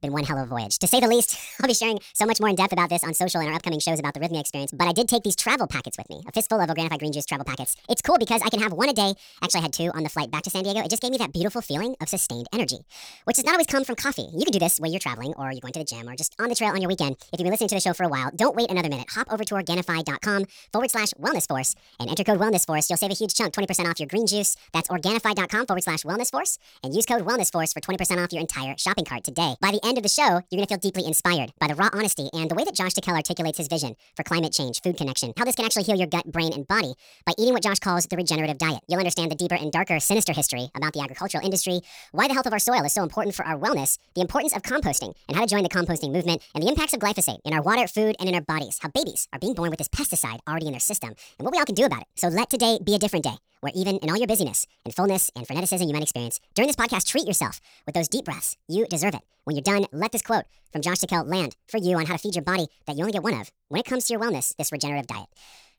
Been one hell of a voyage. To say the least, I'll be sharing so much more in depth about this on social and our upcoming shows about the Rhythmia experience. But I did take these travel packets with me, a fistful of Ogranify green juice travel packets. It's cool because I can have one a day. Actually, I had two on the flight back to San Diego. It just gave me that beautiful feeling of sustained energy. Which does not always come from coffee. You can do this when you're traveling or you're going to the gym or just on the trail on your weekend. If you've been listening to the show for a while, don't wait another minute. Hop over to Organifi.com forward slash wellness force. And enter code Wellness Force, you'll save a huge chunk, 20% off your green juice. That's Organify.com forward slash wellnessforce. And use code WellnessForce for 20% off your entire shopping cart today. By the end of the show, you're gonna feel deeply inspired by the raw honesty and the way that Josh Tekel articulates his vision for climate change, food connection, how this can actually heal your gut, brain, and body. By eating what Josh calls the regenerative diet, you'll understand the deeper and darker, sinister history about the agricultural industry, why the health of our soil is so important for our wellness, the importance of composting, and how to join the composting movement, and the impacts of glyphosate in our water, food, and in our bodies, how babies are being born with this pesticide already in their system, and what we all can do about it. So let today be a different day where, even in all your busyness, and fullness and freneticism, you might experience. During this podcast, treat yourself with those deep breaths. You deserve it. When you're done, let this quote from Josh Tekel land for you on how to feed your body that you only get one of when it comes to your wellness, this regenerative diet.